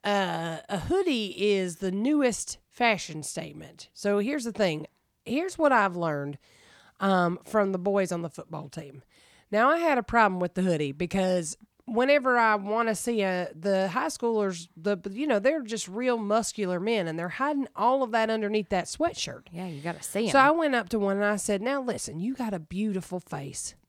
uh, a hoodie is the newest fashion statement. So here's the thing here's what I've learned. Um, from the boys on the football team now i had a problem with the hoodie because whenever i want to see a the high schoolers the you know they're just real muscular men and they're hiding all of that underneath that sweatshirt yeah you got to see em. so i went up to one and i said now listen you got a beautiful face